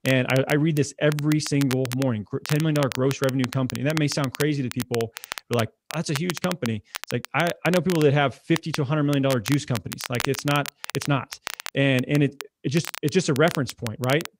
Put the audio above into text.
and I, I read this every single morning. Ten million dollar gross revenue company. And that may sound crazy to people. But like oh, that's a huge company. It's like I, I know people that have fifty to hundred million dollar juice companies. Like it's not it's not. And and it it just it's just a reference point, right?